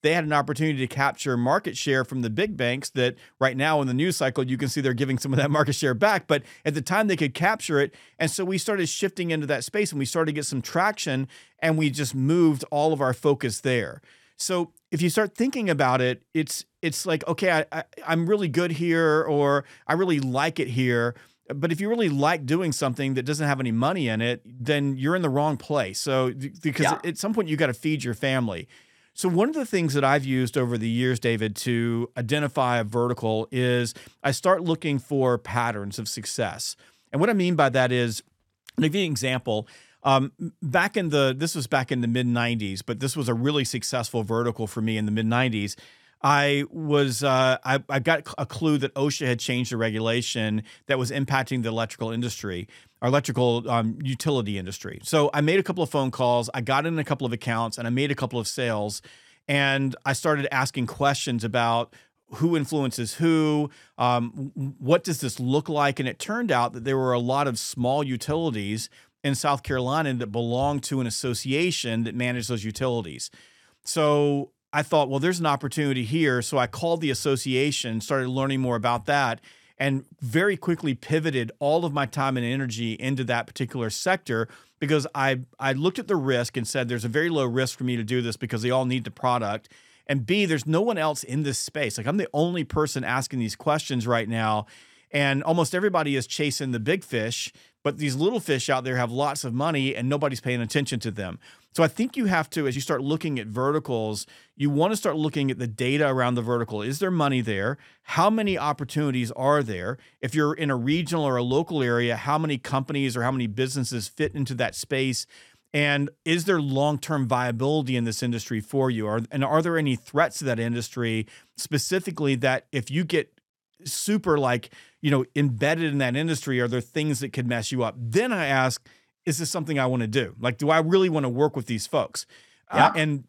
they had an opportunity to capture market share from the big banks that right now in the news cycle you can see they're giving some of that market share back but at the time they could capture it and so we started shifting into that space and we started to get some traction and we just moved all of our focus there so if you start thinking about it, it's it's like okay, I, I, I'm really good here, or I really like it here. But if you really like doing something that doesn't have any money in it, then you're in the wrong place. So because yeah. at some point you got to feed your family. So one of the things that I've used over the years, David, to identify a vertical is I start looking for patterns of success. And what I mean by that is, let me give you an example. Um, back in the this was back in the mid '90s, but this was a really successful vertical for me in the mid '90s. I was uh, I I got a clue that OSHA had changed the regulation that was impacting the electrical industry, our electrical um, utility industry. So I made a couple of phone calls. I got in a couple of accounts and I made a couple of sales. And I started asking questions about who influences who, um, what does this look like, and it turned out that there were a lot of small utilities in south carolina that belonged to an association that managed those utilities so i thought well there's an opportunity here so i called the association started learning more about that and very quickly pivoted all of my time and energy into that particular sector because i i looked at the risk and said there's a very low risk for me to do this because they all need the product and b there's no one else in this space like i'm the only person asking these questions right now and almost everybody is chasing the big fish but these little fish out there have lots of money and nobody's paying attention to them. So I think you have to, as you start looking at verticals, you want to start looking at the data around the vertical. Is there money there? How many opportunities are there? If you're in a regional or a local area, how many companies or how many businesses fit into that space? And is there long term viability in this industry for you? Are, and are there any threats to that industry specifically that if you get super like, you know, embedded in that industry are there things that could mess you up. Then I ask, is this something I want to do? Like, do I really want to work with these folks? Yeah. Uh, and,